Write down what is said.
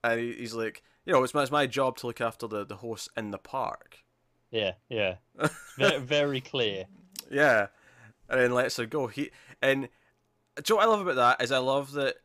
and he's like, you know, it's my, it's my job to look after the the horse in the park. Yeah, yeah, it's very, very clear. Yeah, and then lets her go. He and do you know what I love about that is I love that